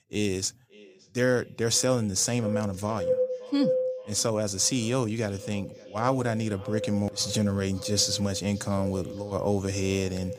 is they're they're selling the same amount of volume. Hmm. And so, as a CEO, you got to think: Why would I need a brick and mortar generating just as much income with lower overhead and